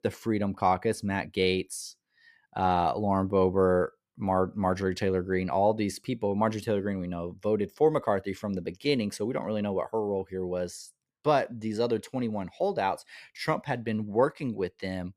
the Freedom Caucus, Matt Gates, uh, Lauren Boebert, Mar- Marjorie Taylor Green. All these people. Marjorie Taylor Green, we know, voted for McCarthy from the beginning. So we don't really know what her role here was. But these other twenty-one holdouts, Trump had been working with them